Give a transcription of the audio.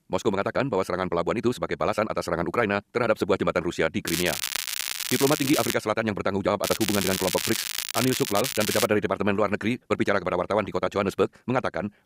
Moskow mengatakan bahwa serangan pelabuhan itu sebagai balasan atas serangan Ukraina terhadap sebuah jembatan Rusia di Crimea. Diplomat tinggi Afrika Selatan yang bertanggung jawab atas hubungan dengan kelompok BRICS. Anil Suklal dan pejabat dari Departemen Luar Negeri berbicara kepada wartawan di kota Johannesburg mengatakan